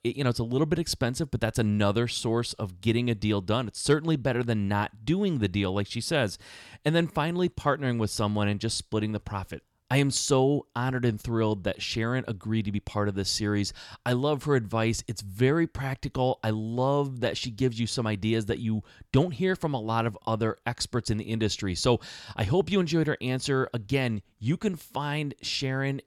it, you know it's a little bit expensive but that's another source of getting a deal done it's certainly better than not doing the deal like she says and then finally partnering with someone and just splitting the profit I am so honored and thrilled that Sharon agreed to be part of this series. I love her advice. It's very practical. I love that she gives you some ideas that you don't hear from a lot of other experts in the industry. So I hope you enjoyed her answer. Again, you can find Sharon